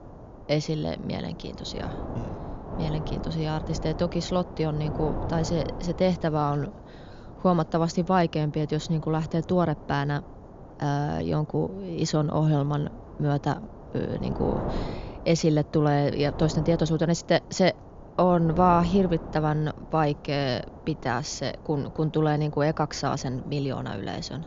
esille mielenkiintoisia, mm. mielenkiintoisia artisteja. Toki slotti on, niin kuin, tai se, se tehtävä on... Huomattavasti vaikeampi, että jos niin kuin lähtee tuorepäänä ää, jonkun ison ohjelman myötä ää, niin kuin esille tulee ja toisten tietoisuuteen, niin sitten se on vaan hirvittävän vaikea pitää se, kun, kun tulee niin kuin ekaksaa sen miljoona yleisön.